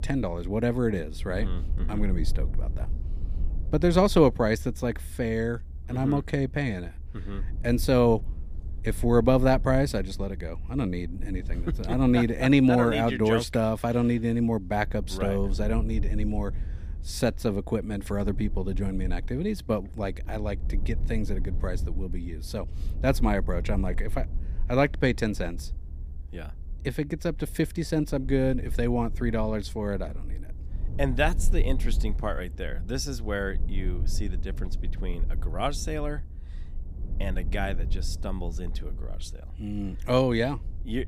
ten dollars whatever it is right mm-hmm. I'm gonna be stoked about that but there's also a price that's like fair and mm-hmm. i'm okay paying it mm-hmm. and so if we're above that price i just let it go i don't need anything that's, i don't need any that, that, more need outdoor stuff i don't need any more backup stoves right. i don't need any more sets of equipment for other people to join me in activities but like i like to get things at a good price that will be used so that's my approach i'm like if i i like to pay 10 cents yeah if it gets up to 50 cents i'm good if they want $3 for it i don't need it and that's the interesting part right there. This is where you see the difference between a garage sailor and a guy that just stumbles into a garage sale. Mm. Oh yeah. You